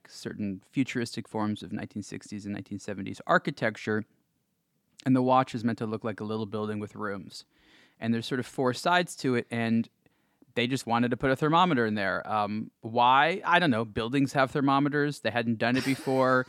certain futuristic forms of 1960s and 1970s architecture and the watch is meant to look like a little building with rooms and there's sort of four sides to it and they just wanted to put a thermometer in there um, why i don't know buildings have thermometers they hadn't done it before